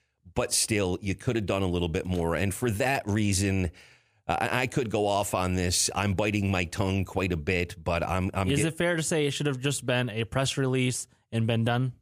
but still, you could have done a little bit more. And for that reason, uh, I could go off on this. I'm biting my tongue quite a bit, but I'm. I'm Is getting- it fair to say it should have just been a press release? And been done?